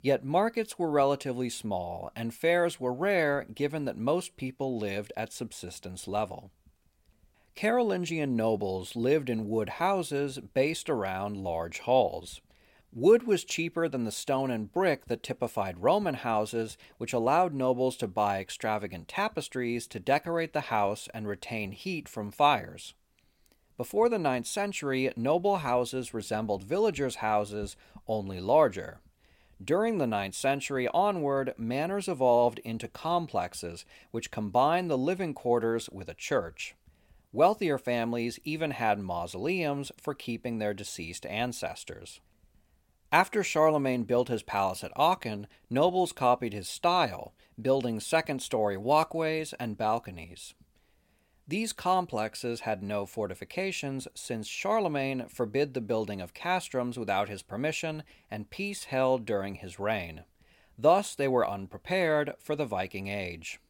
Yet markets were relatively small, and fairs were rare given that most people lived at subsistence level. Carolingian nobles lived in wood houses based around large halls. Wood was cheaper than the stone and brick that typified Roman houses, which allowed nobles to buy extravagant tapestries to decorate the house and retain heat from fires. Before the 9th century, noble houses resembled villagers' houses, only larger. During the 9th century onward, manors evolved into complexes, which combined the living quarters with a church. Wealthier families even had mausoleums for keeping their deceased ancestors. After Charlemagne built his palace at Aachen, nobles copied his style, building second story walkways and balconies. These complexes had no fortifications since Charlemagne forbid the building of castrums without his permission and peace held during his reign. Thus, they were unprepared for the Viking Age.